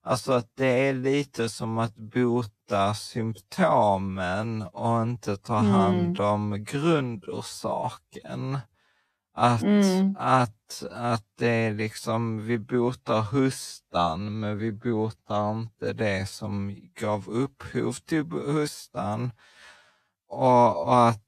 alltså att det är lite som att bota symptomen och inte ta hand om mm. grundorsaken. Att, mm. att, att det är liksom, vi botar hustan men vi botar inte det som gav upphov till hustan Och, och,